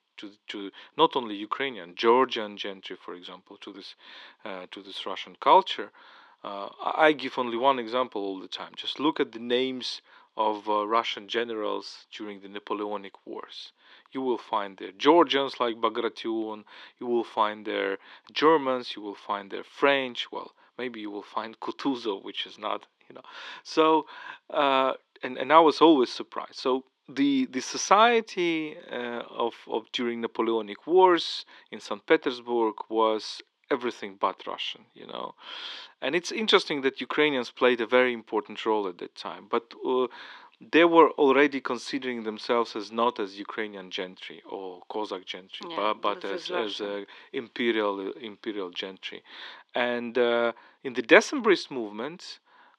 to, to not only Ukrainian Georgian gentry for example to this uh, to this Russian culture, uh, I give only one example all the time. Just look at the names. Of uh, Russian generals during the Napoleonic Wars, you will find there Georgians like Bagration, you will find there Germans, you will find there French. Well, maybe you will find Kutuzov, which is not, you know. So, uh, and and I was always surprised. So the the society uh, of of during Napoleonic Wars in Saint Petersburg was everything but Russian, you know. And it's interesting that Ukrainians played a very important role at that time, but uh, they were already considering themselves as not as Ukrainian gentry or Cossack gentry, yeah, but as, as right. imperial, uh, imperial gentry. And uh, in the decembrist movement,